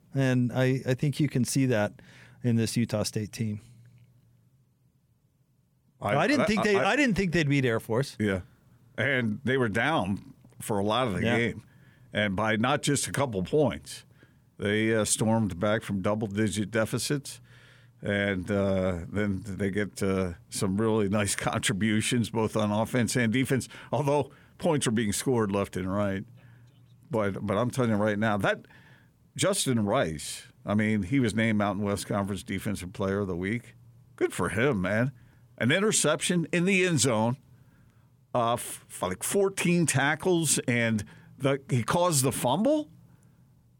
and I, I think you can see that in this Utah State team. I, I didn't I, think they, I, I didn't think they'd beat Air Force. Yeah, and they were down for a lot of the yeah. game, and by not just a couple points, they uh, stormed back from double digit deficits. And uh, then they get uh, some really nice contributions, both on offense and defense, although points are being scored left and right. But, but I'm telling you right now, that Justin Rice, I mean, he was named Mountain West Conference Defensive Player of the Week. Good for him, man. An interception in the end zone, uh, f- like 14 tackles, and the, he caused the fumble